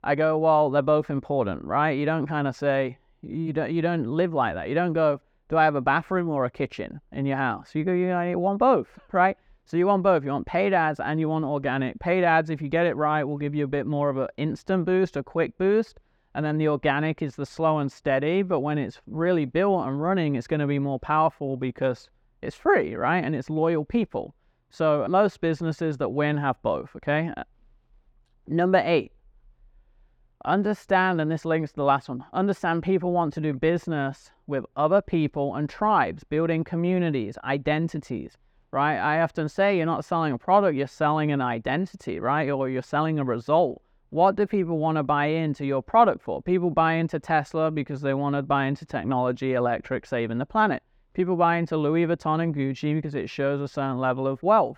I go well, they're both important, right? You don't kind of say you don't you don't live like that. You don't go. Do I have a bathroom or a kitchen in your house? You go. You want both, right? So you want both. You want paid ads and you want organic. Paid ads, if you get it right, will give you a bit more of an instant boost, a quick boost, and then the organic is the slow and steady. But when it's really built and running, it's going to be more powerful because. It's free, right? And it's loyal people. So most businesses that win have both, okay? Number eight, understand, and this links to the last one understand people want to do business with other people and tribes, building communities, identities, right? I often say you're not selling a product, you're selling an identity, right? Or you're selling a result. What do people want to buy into your product for? People buy into Tesla because they want to buy into technology, electric, saving the planet. People buy into Louis Vuitton and Gucci because it shows a certain level of wealth,